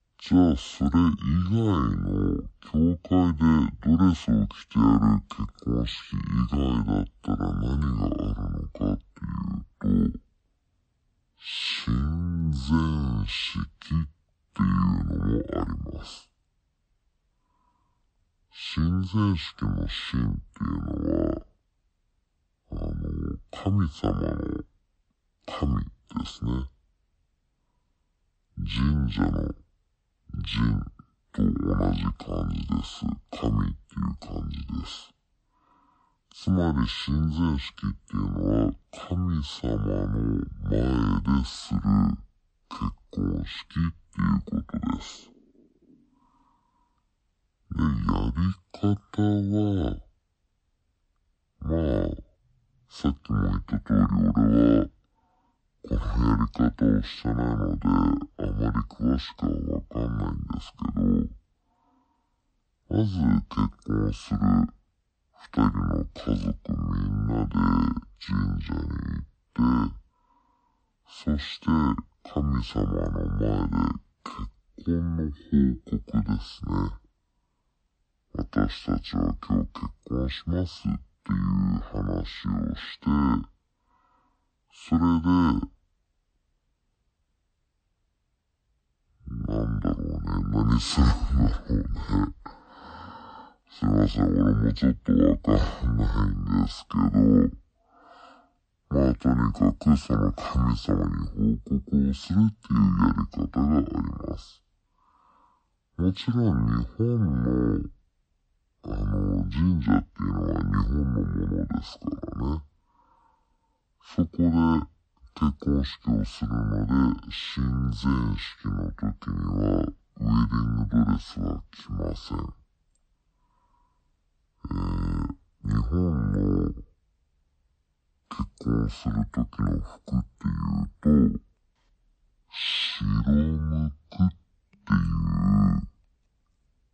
じゃあそれ以外の、教会でドレスを着てやる結婚式以外だったら何があるのかっていうと、親善式っていうのもあります。親善式の神っていうのは、あの、神様の神ですね。神社の神と同じ感じです。神っていう感じです。つまり親善式っていうのは神様の前でする、結婚式っていうことですでやり方はまあさっきも言った通り俺はこのやり方をしてないのであまり詳しくは分かんないんですけどまず結婚する2人の家族みんなで神社に行ってそして神様の前で「結婚の報告ですね」「私たちは今日結婚します」っていう話をしてそれでなんだろうね何するんだろうね。すみません。俺もちょっとわかんないんですけど、まあとにかくその神様に報告をするっていうやり方があります。もちろん日本の、あの神社っていうのは日本のものですからね。そこで結婚式をするので、神前式の時にはウェディングドレスは着ません。えー、日本の結婚するときの服っていうと、白むくっていう